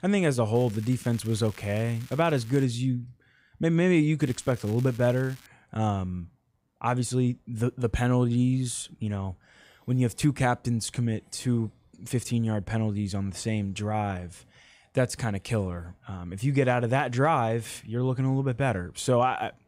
I think as a whole, the defense was okay. About as good as you maybe you could expect a little bit better. Um obviously the, the penalties, you know, when you have two captains commit two 15 yard penalties on the same drive, that's kind of killer. Um, if you get out of that drive, you're looking a little bit better. So I